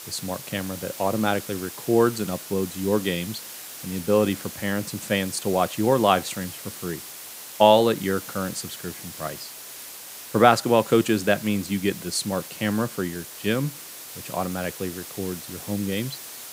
the smart camera that automatically records and uploads your games, and the ability for parents and fans to watch your live streams for free, all at your current subscription price. For basketball coaches, that means you get the smart camera for your gym, which automatically records your home games.